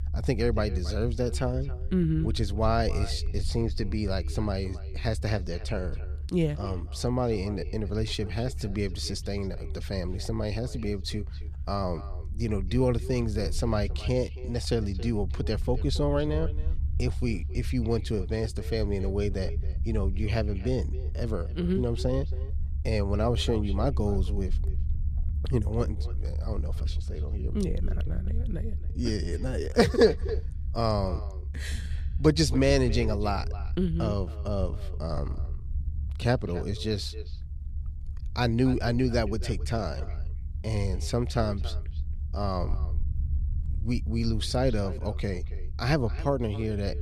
I think everybody deserves that time, mm-hmm. which is why it, it seems to be like somebody has to have their turn. Yeah. Um, somebody in the, in the relationship has to be able to sustain the, the family, somebody has to be able to, um, you know, do all the things that somebody can't necessarily do or put their focus on right now. If we if you want to advance the family in a way that you know you haven't been ever, mm-hmm. you know what I'm saying. And when I was sharing you my goals with, you know, to, I don't know if I should say it on here. Yeah, not nah, nah, nah, nah. yet, yeah, yeah, not yet. um, but just managing a lot mm-hmm. of of um, capital. is just I knew I knew that would take time. And sometimes um, we we lose sight of, okay, I have a partner here that